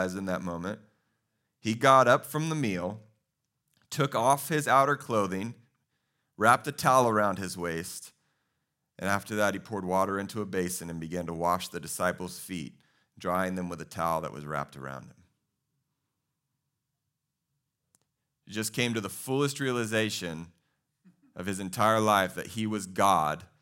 in that moment. He got up from the meal, took off his outer clothing, wrapped a towel around his waist, and after that, he poured water into a basin and began to wash the disciples' feet, drying them with a towel that was wrapped around him. He just came to the fullest realization of his entire life that he was god